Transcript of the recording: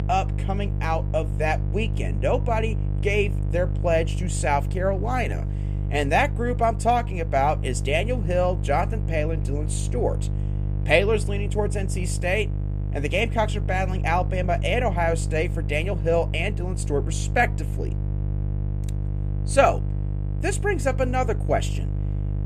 up coming out of that weekend. Nobody gave their pledge to South Carolina and that group I'm talking about is Daniel Hill, Jonathan Palin, Dylan Stewart. Payler's leaning towards NC State and the Gamecocks are battling Alabama and Ohio State for Daniel Hill and Dylan Stewart respectively. So, this brings up another question.